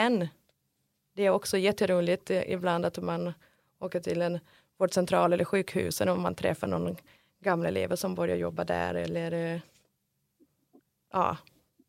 det är också jätteroligt ibland att man åker till en central eller sjukhus och man träffar någon gammal elever som börjar jobba där eller ja,